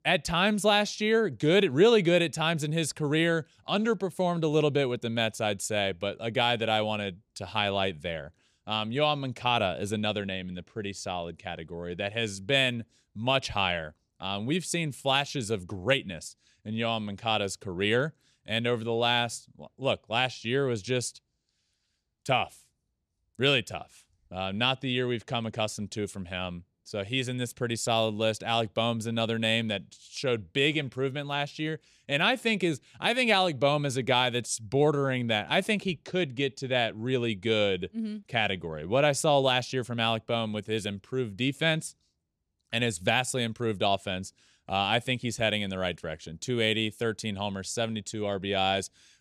at times last year, good, really good at times in his career, underperformed a little bit with the Mets, I'd say, but a guy that I wanted to highlight there. Um, Yoan Mankata is another name in the pretty solid category that has been much higher. Um, we've seen flashes of greatness in Yoan Mankata's career and over the last look, last year was just tough, really tough. Uh, not the year we've come accustomed to from him. So he's in this pretty solid list. Alec Bohm's another name that showed big improvement last year. And I think is I think Alec Bohm is a guy that's bordering that. I think he could get to that really good mm-hmm. category. What I saw last year from Alec Bohm with his improved defense and his vastly improved offense, uh, I think he's heading in the right direction. 280, 13 homers, 72 RBIs.